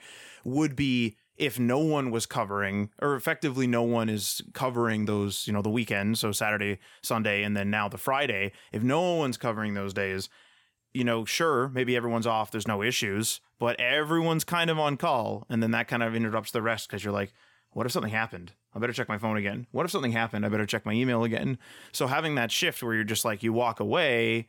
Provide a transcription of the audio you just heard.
Would be If no one was covering, or effectively, no one is covering those, you know, the weekend. So, Saturday, Sunday, and then now the Friday. If no one's covering those days, you know, sure, maybe everyone's off. There's no issues, but everyone's kind of on call. And then that kind of interrupts the rest because you're like, what if something happened? I better check my phone again. What if something happened? I better check my email again. So, having that shift where you're just like, you walk away,